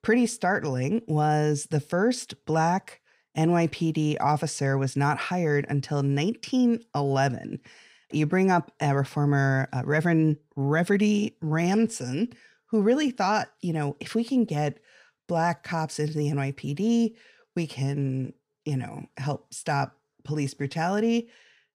pretty startling was the first Black NYPD officer was not hired until 1911. You bring up a reformer, uh, Reverend Reverdy Ranson, who really thought, you know, if we can get Black cops into the NYPD, we can, you know, help stop police brutality.